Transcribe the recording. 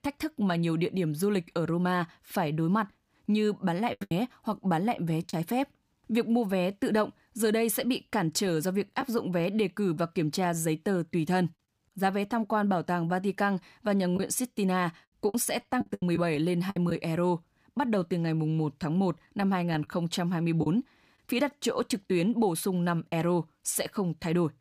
thách thức mà nhiều địa điểm du lịch ở Roma phải đối mặt, như bán lại vé hoặc bán lại vé trái phép việc mua vé tự động giờ đây sẽ bị cản trở do việc áp dụng vé đề cử và kiểm tra giấy tờ tùy thân. Giá vé tham quan bảo tàng Vatican và nhà nguyện Sistina cũng sẽ tăng từ 17 lên 20 euro, bắt đầu từ ngày 1 tháng 1 năm 2024. Phí đặt chỗ trực tuyến bổ sung 5 euro sẽ không thay đổi.